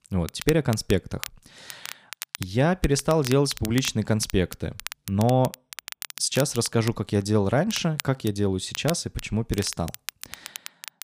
Вот, теперь о конспектах. Я перестал делать публичные конспекты, но сейчас расскажу, как я делал раньше, как я делаю сейчас и почему перестал.